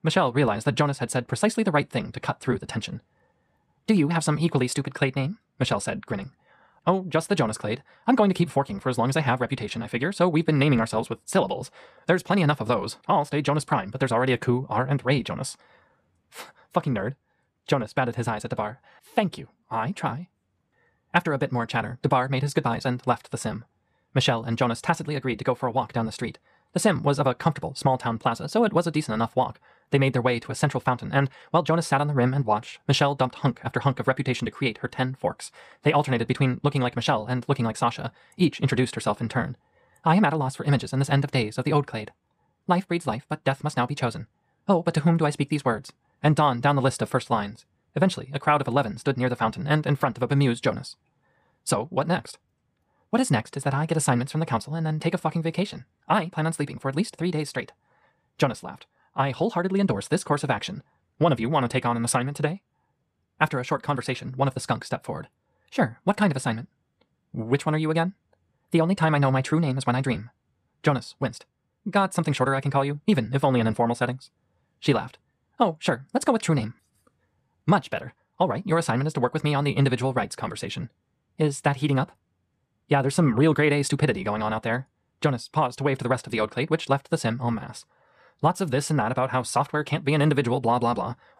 Michelle realized that Jonas had said precisely the right thing to cut through the tension. Do you have some equally stupid clade name? Michelle said, grinning. Oh, just the Jonas clade. I'm going to keep forking for as long as I have reputation, I figure, so we've been naming ourselves with syllables. There's plenty enough of those. I'll stay Jonas Prime, but there's already a coup, R and Ray Jonas. Fucking nerd. Jonas batted his eyes at Debar. Thank you. I try. After a bit more chatter, Debar made his goodbyes and left the sim. Michelle and Jonas tacitly agreed to go for a walk down the street the sim was of a comfortable small town plaza so it was a decent enough walk they made their way to a central fountain and while jonas sat on the rim and watched michelle dumped hunk after hunk of reputation to create her ten forks. they alternated between looking like michelle and looking like sasha each introduced herself in turn i am at a loss for images in this end of days of the old clade. life breeds life but death must now be chosen oh but to whom do i speak these words. And Don down the list of first lines. Eventually, a crowd of eleven stood near the fountain and in front of a bemused Jonas. So, what next? What is next is that I get assignments from the council and then take a fucking vacation. I plan on sleeping for at least three days straight. Jonas laughed. I wholeheartedly endorse this course of action. One of you want to take on an assignment today? After a short conversation, one of the skunks stepped forward. Sure, what kind of assignment? Which one are you again? The only time I know my true name is when I dream. Jonas winced. Got something shorter I can call you, even if only in informal settings. She laughed. Oh, sure, let's go with true name. Much better. All right, your assignment is to work with me on the individual rights conversation. Is that heating up? Yeah, there's some real grade A stupidity going on out there. Jonas paused to wave to the rest of the OdeClate, which left the sim en masse. Lots of this and that about how software can't be an individual, blah, blah, blah.